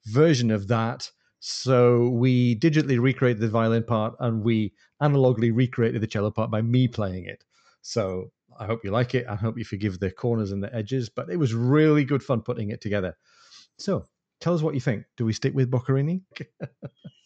version of that so we digitally recreated the violin part and we analogically recreated the cello part by me playing it so I hope you like it. I hope you forgive the corners and the edges, but it was really good fun putting it together. So tell us what you think. Do we stick with Boccherini?